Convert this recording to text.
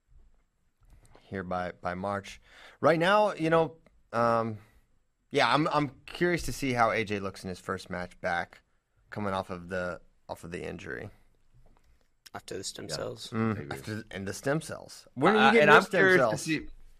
here by, by March. Right now, you know, um, yeah, I'm I'm curious to see how AJ looks in his first match back, coming off of the off of the injury. After the stem yeah. cells mm. and the stem cells, when are you getting uh, your stem cells? See,